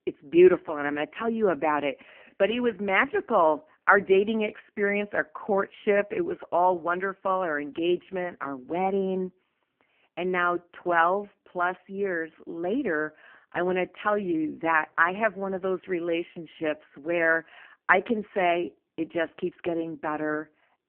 It's beautiful. And I'm going to tell you about it. But it was magical. Our dating experience, our courtship, it was all wonderful. Our engagement, our wedding. And now, 12 plus years later, I want to tell you that I have one of those relationships where I can say, it just keeps getting better